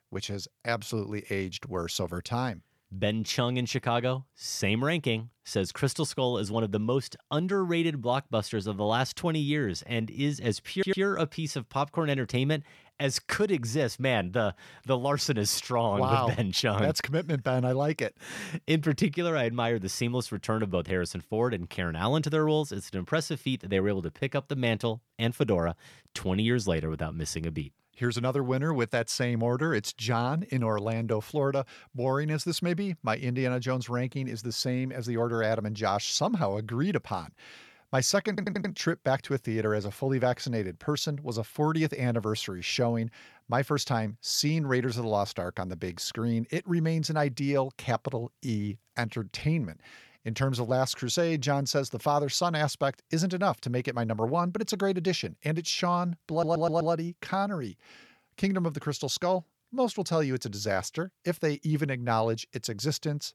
which has absolutely aged worse over time. Ben Chung in Chicago, same ranking, says Crystal Skull is one of the most underrated blockbusters of the last 20 years and is as pure a piece of popcorn entertainment as could exist. Man, the the Larson is strong wow, with Ben Chung. That's commitment, Ben. I like it. In particular, I admire the seamless return of both Harrison Ford and Karen Allen to their roles. It's an impressive feat that they were able to pick up the mantle and Fedora 20 years later without missing a beat. Here's another winner with that same order. It's John in Orlando, Florida. Boring as this may be, my Indiana Jones ranking is the same as the order Adam and Josh somehow agreed upon. My second trip back to a theater as a fully vaccinated person was a 40th anniversary showing. My first time seeing Raiders of the Lost Ark on the big screen. It remains an ideal capital E entertainment. In terms of Last Crusade, John says the father son aspect isn't enough to make it my number one, but it's a great addition. And it's Sean Bloody Connery. Kingdom of the Crystal Skull, most will tell you it's a disaster if they even acknowledge its existence,